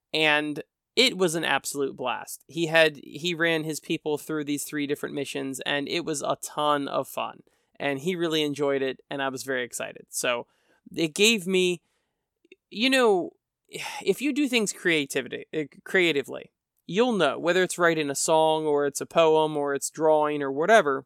And it was an absolute blast. He had he ran his people through these three different missions and it was a ton of fun. And he really enjoyed it and I was very excited. So, it gave me you know, if you do things creativity creatively, you'll know whether it's writing a song or it's a poem or it's drawing or whatever,